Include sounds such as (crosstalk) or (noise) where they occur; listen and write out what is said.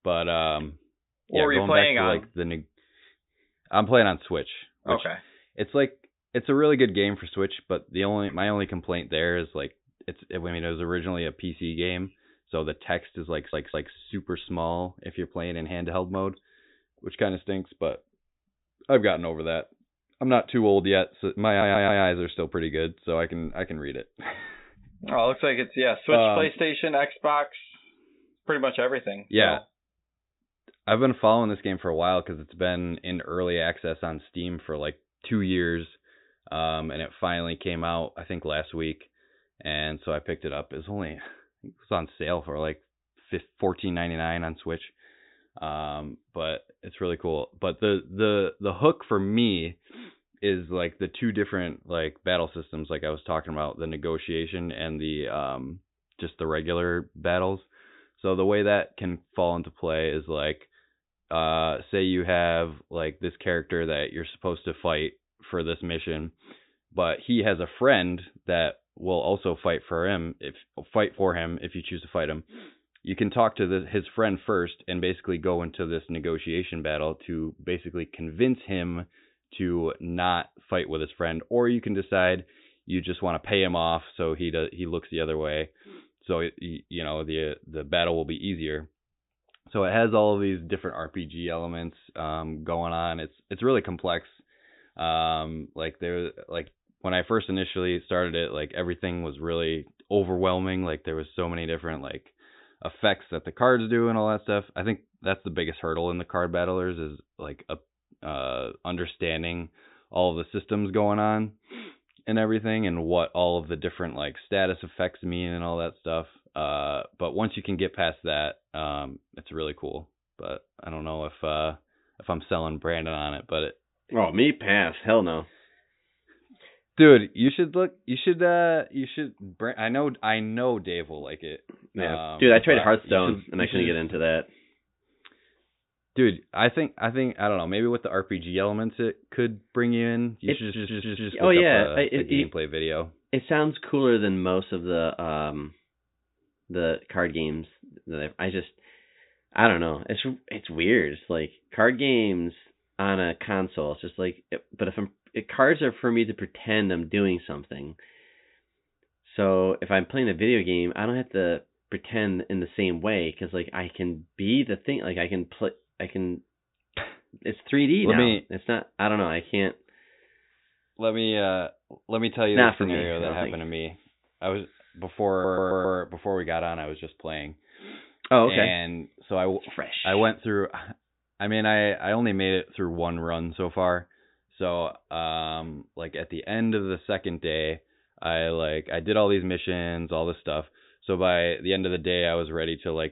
But um yeah, yeah were going you playing back on? To like the new, I'm playing on Switch. Okay. It's like it's a really good game for Switch, but the only my only complaint there is like it's it, I mean it was originally a PC game, so the text is like super small if you're playing in handheld mode, which kind of stinks, but I've gotten over that. I'm not too old yet, so my eyes are still pretty good, so I can I can read it. (laughs) oh, it looks like it's yeah, Switch um, Playstation, Xbox Pretty much everything. So. Yeah, I've been following this game for a while because it's been in early access on Steam for like two years, um, and it finally came out. I think last week, and so I picked it up. It's only (laughs) it was on sale for like fourteen ninety nine on Switch, um, but it's really cool. But the the the hook for me is like the two different like battle systems, like I was talking about the negotiation and the um, just the regular battles. So the way that can fall into play is like, uh, say you have like this character that you're supposed to fight for this mission, but he has a friend that will also fight for him if fight for him if you choose to fight him. You can talk to the, his friend first and basically go into this negotiation battle to basically convince him to not fight with his friend, or you can decide you just want to pay him off so he does, he looks the other way. So you know the the battle will be easier. So it has all of these different RPG elements um, going on. It's it's really complex. Um, like there, like when I first initially started it, like everything was really overwhelming. Like there was so many different like effects that the cards do and all that stuff. I think that's the biggest hurdle in the card battlers is like a uh, understanding all of the systems going on. (laughs) And everything and what all of the different like status effects mean and all that stuff uh but once you can get past that um it's really cool but i don't know if uh if i'm selling brandon on it but it well oh, me past hell no dude you should look you should uh you should brand, i know i know dave will like it yeah um, dude i tried hearthstone and i shouldn't get into that Dude, I think I think I don't know, maybe with the RPG elements it could bring you in. You it, should just look oh, at yeah. the gameplay it, video. It sounds cooler than most of the um, the card games that I, I just I don't know. It's it's weird. It's like card games on a console. It's just like but if I'm it, cards are for me to pretend I'm doing something. So, if I'm playing a video game, I don't have to pretend in the same way cuz like I can be the thing like I can play, I can it's 3D let now. Me, it's not. I don't know. I can't. Let me. uh Let me tell it's you this scenario me, that happened think. to me. I was before before we got on. I was just playing. Oh, okay. And so I it's fresh. I went through. I mean, I I only made it through one run so far. So, um like at the end of the second day, I like I did all these missions, all this stuff. So by the end of the day, I was ready to